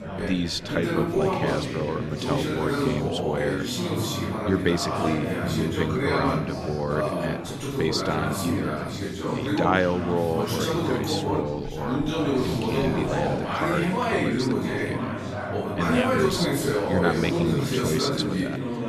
these type of like Hasbro or Mattel board games where mm-hmm. you're basically moving around a board and based on either a dial roll or a dice roll or in Candyland the card colors that you're getting and that yeah. there's you're not making any choices with that.